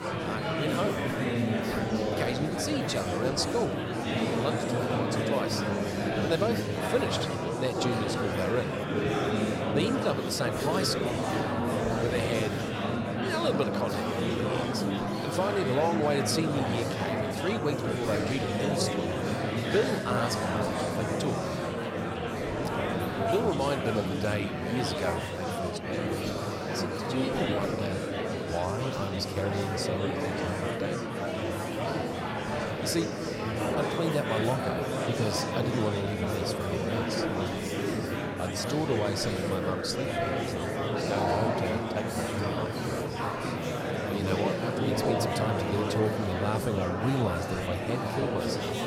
Mark went home, and I mean... Occasionally we'd see each other around school and they'd had lunch together once or twice, and then they both finished that junior school they were in. They ended up at the same high school, where they had you know, a little bit of contact over the years. And finally the long awaited senior year came, and three weeks before they were due to leave school, Bill asked Mark if they could talk. Bill reminded him of the day years ago when they'd first met. He said, Did you ever wonder why I was carrying so many things home that day? You see, I'd cleaned out my locker because I didn't want to leave a mess for anyone else. I'd stored away some of my mum's sleeping pills and I was going home to take my own life. But you know what? After we'd spent some time together talking and laughing, I realised that if I had killed myself,